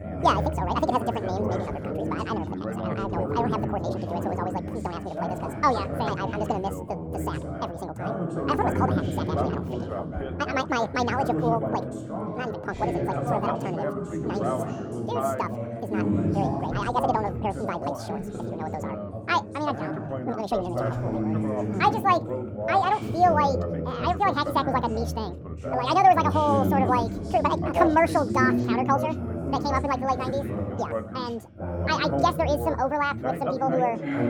Yeah, I think so. Right? I think it has a different names maybe in other countries, but I I never played hacky sack. I don't. I have no. I don't have the coordination to do it. So it was always like, please don't ask me to play this because. Oh yeah, same. I, I I'm just gonna miss the, the sack. Every single time, I thought it was called a hacky sack. Actually, I don't freaking know. I, I my my my knowledge of cool like not even punk. What is it? It's like sort of that alternative nineties dude stuff is not very great. I I guess I did own a pair of Levi pipes shorts. If you don't know what those are, I I mean I don't. Let me let me show you an image of how cool they were. Uh. I just like I I don't feel like. I don't feel like Hacky Sack was like a niche thing. I like I know there was like a whole sort of like true, but like oh, commercial only... goth counterculture that came up in like the late nineties. Yeah, and I, I guess there is some overlap with some people who were,